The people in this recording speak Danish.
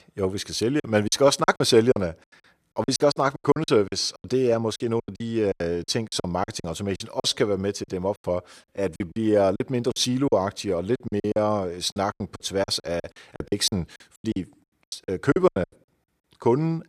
jo vi skal sælge, men vi skal også snakke med sælgerne, og vi skal også snakke med kundeservice, og det er måske nogle af de ting, som marketing automation også kan være med til dem op for, at vi bliver lidt mindre siloagtige og lidt mere snakken på tværs af, af biksen. Fordi køberne, kunden,